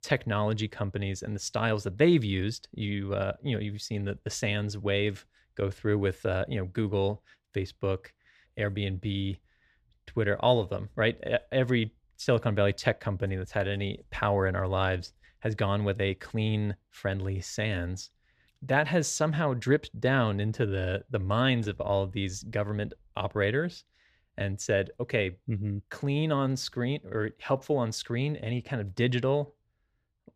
technology companies and the styles that they've used you uh, you know you've seen that the sans wave go through with uh, you know google facebook airbnb twitter all of them right every silicon valley tech company that's had any power in our lives has gone with a clean friendly sans that has somehow dripped down into the the minds of all of these government operators and said okay mm-hmm. clean on screen or helpful on screen any kind of digital